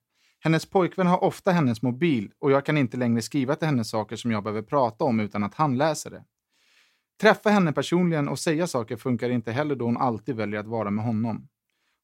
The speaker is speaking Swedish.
Hennes pojkvän har ofta hennes mobil och jag kan inte längre skriva till hennes saker som jag behöver prata om utan att han läser det. Träffa henne personligen och säga saker funkar inte heller då hon alltid väljer att vara med honom.